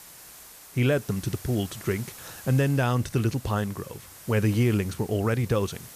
He led them to the pool to drink and then down to the little pine grove, where the yearlings were already dozing.